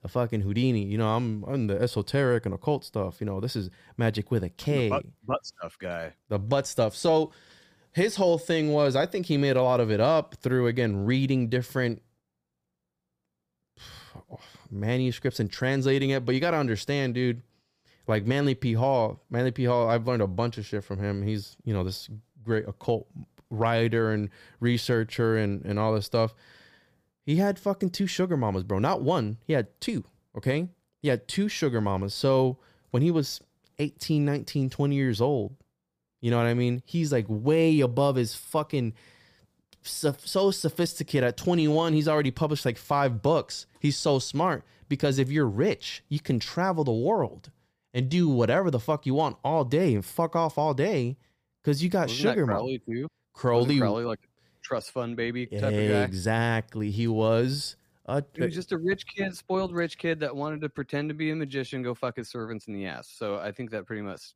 a fucking Houdini. You know, I'm, I'm the esoteric and occult stuff. You know, this is magic with a K. The butt, butt stuff guy. The butt stuff. So his whole thing was, I think he made a lot of it up through, again, reading different. Oh, manuscripts and translating it but you gotta understand dude like manly p hall manly p hall i've learned a bunch of shit from him he's you know this great occult writer and researcher and and all this stuff he had fucking two sugar mamas bro not one he had two okay he had two sugar mamas so when he was 18 19 20 years old you know what i mean he's like way above his fucking so, so sophisticated at 21 he's already published like five books he's so smart because if you're rich you can travel the world and do whatever the fuck you want all day and fuck off all day because you got Wasn't sugar that crowley too? crowley Wasn't crowley like a trust fund baby type exactly of guy? He, was a tr- he was just a rich kid spoiled rich kid that wanted to pretend to be a magician go fuck his servants in the ass so i think that pretty much